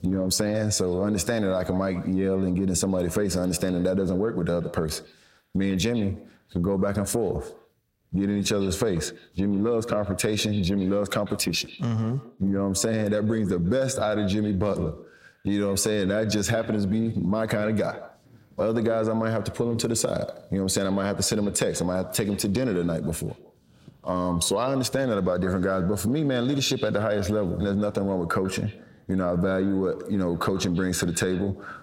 you know what I'm saying. So understanding, that I can might like, yell and get in somebody's face. Understanding that, that doesn't work with the other person. Me and Jimmy could go back and forth, get in each other's face. Jimmy loves confrontation. Jimmy loves competition. Mm-hmm. You know what I'm saying. That brings the best out of Jimmy Butler. You know what I'm saying. That just happens to be my kind of guy. Other guys, I might have to pull them to the side. You know what I'm saying. I might have to send them a text. I might have to take them to dinner the night before. Um, so I understand that about different guys. But for me, man, leadership at the highest level. And there's nothing wrong with coaching. You know, I value what you know coaching brings to the table.